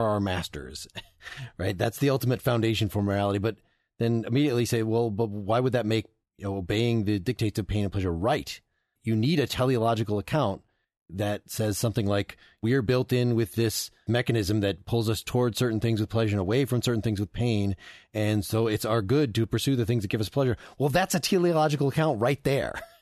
our masters, right? That's the ultimate foundation for morality. But then immediately say, well, but why would that make you know, obeying the dictates of pain and pleasure right? You need a teleological account. That says something like, we are built in with this mechanism that pulls us towards certain things with pleasure and away from certain things with pain. And so it's our good to pursue the things that give us pleasure. Well, that's a teleological account right there.